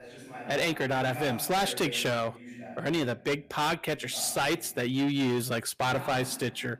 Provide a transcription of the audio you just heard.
at anchor.fm slash tick show or any of the big podcatcher sites that you use like Spotify Stitcher,